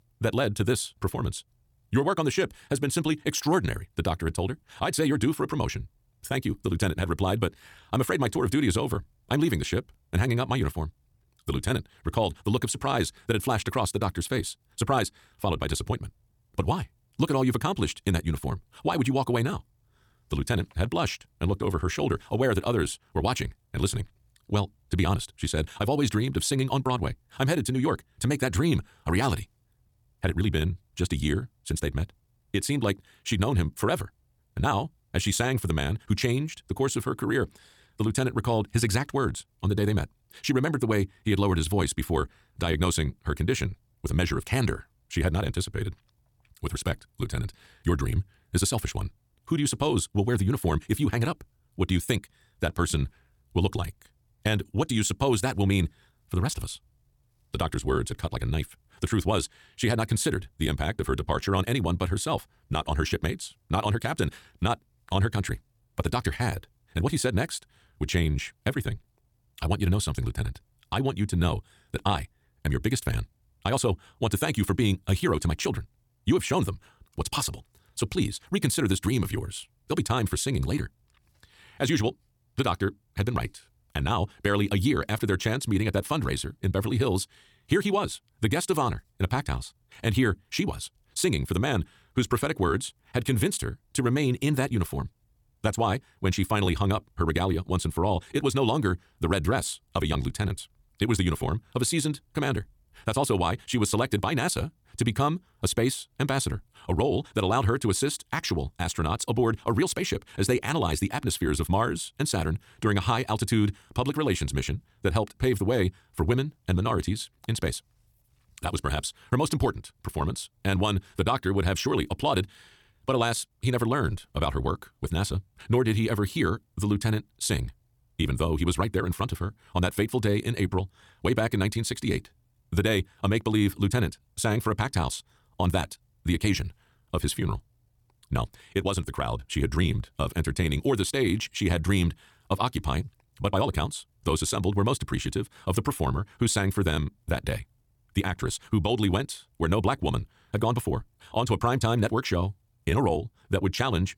that led to this performance. Your work on the ship has been simply extraordinary. The doctor had told her. I'd say you're due for a promotion. Thank you, the lieutenant had replied, but I'm afraid my tour of duty is over. I'm leaving the ship and hanging up my uniform. The lieutenant recalled the look of surprise that had flashed across the doctor's face, surprise followed by disappointment. But why? Look at all you've accomplished in that uniform. Why would you walk away now? The lieutenant had blushed and looked over her shoulder, aware that others were watching and listening. "Well, to be honest," she said, "I've always dreamed of singing on Broadway. I'm headed to New York to make that dream a reality." Had it really been just a year since they'd met? It seemed like she'd known him forever. And now, as she sang for the man who changed the course of her career, the lieutenant recalled his exact words on the day they met. She remembered the way he had lowered his voice before diagnosing her condition with a measure of candor she had not anticipated. With respect, Lieutenant, your dream is a selfish one. Who do you suppose will wear the uniform if you hang it up? What do you think that person will look like? And what do you suppose that will mean for the rest of us? The doctor's words had cut like a knife. The truth was, she had not considered the impact of her departure on anyone but herself, not on her shipmates, not on her captain, not on her country. But the doctor had, and what he said next would change everything. I want you to know something, Lieutenant. I want you to know that I, Am your biggest fan. I also want to thank you for being a hero to my children. You have shown them what's possible. So please reconsider this dream of yours. There'll be time for singing later. As usual, the doctor had been right, and now, barely a year after their chance meeting at that fundraiser in Beverly Hills, here he was, the guest of honor in a packed house, and here. She was singing for the man whose prophetic words had convinced her to remain in that uniform. That's why, when she finally hung up her regalia once and for all, it was no longer the red dress of a young lieutenant, it was the uniform of a seasoned commander. That's also why she was selected by NASA to become a space ambassador. A role that allowed her to assist actual astronauts aboard a real spaceship as they analyzed the atmospheres of Mars and Saturn during a high altitude public relations mission that helped pave the way for women and minorities in space. That was perhaps her most important performance, and one the doctor would have surely applauded, but alas, he never learned. About her work with NASA, nor did he ever hear the lieutenant sing, even though he was right there in front of her on that fateful day in April, way back in 1968, the day a make believe lieutenant sang for a packed house on that, the occasion of his funeral. No, it wasn't the crowd she had dreamed of entertaining or the stage she had dreamed. Of occupying, but by all accounts, those assembled were most appreciative of the performer who sang for them that day. The actress who boldly went where no black woman had gone before, onto a primetime network show, in a role that would challenge